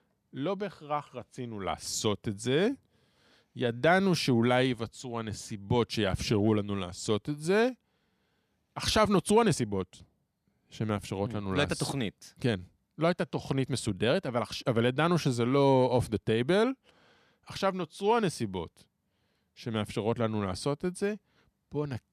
לא בהכרח רצינו לעשות את זה. ידענו שאולי ייווצרו הנסיבות שיאפשרו לנו לעשות את זה. עכשיו נוצרו הנסיבות שמאפשרות לנו לא לעשות... לא הייתה תוכנית. כן. לא הייתה תוכנית מסודרת, אבל, אבל ידענו שזה לא off the table. עכשיו נוצרו הנסיבות. שמאפשרות לנו לעשות את זה, בואו